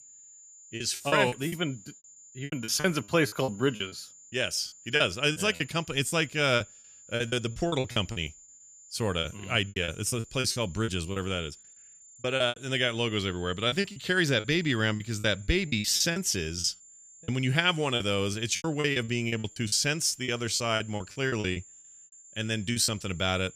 is fresh. Oh, even even descends a place called bridges yes he does it's yeah. like a company it's like uh, uh the the portal company sort of mm. idea it's this place called bridges whatever that is but uh and they got logos everywhere but i think he carries that baby around because that baby senses and when you have one of those it's your way of being able to sense the other side more clearly and then do something about it